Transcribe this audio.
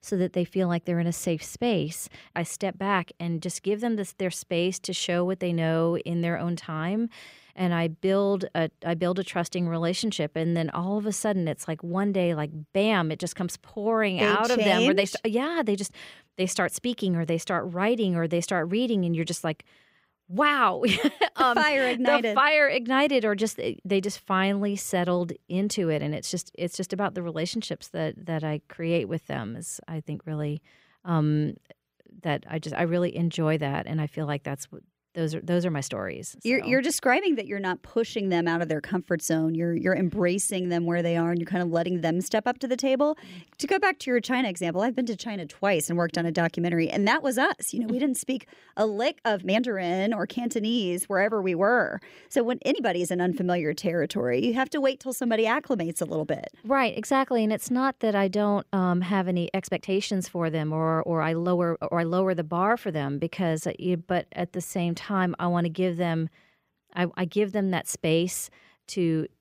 so that they feel like they're in a safe space i step back and just give them this, their space to show what they know in their own time and i build a i build a trusting relationship and then all of a sudden it's like one day like bam it just comes pouring they out change. of them or they yeah they just they start speaking or they start writing or they start reading and you're just like Wow! The um, fire ignited. The fire ignited, or just they just finally settled into it, and it's just it's just about the relationships that that I create with them. Is I think really um that I just I really enjoy that, and I feel like that's. Those are those are my stories. So. You're, you're describing that you're not pushing them out of their comfort zone. You're you're embracing them where they are, and you're kind of letting them step up to the table. To go back to your China example, I've been to China twice and worked on a documentary, and that was us. You know, we didn't speak a lick of Mandarin or Cantonese wherever we were. So when anybody is in unfamiliar territory, you have to wait till somebody acclimates a little bit. Right. Exactly. And it's not that I don't um, have any expectations for them, or or I lower or I lower the bar for them because but at the same time i want to give them I, I give them that space to